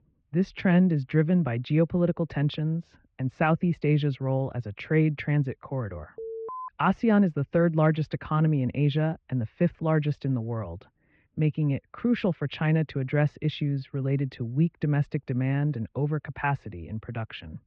This trend is driven by geopolitical tensions and Southeast Asia's role as a trade transit corridor. ASEAN is the third largest economy in Asia and the fifth largest in the world, making it crucial for China to address issues related to weak domestic demand and overcapacity in production.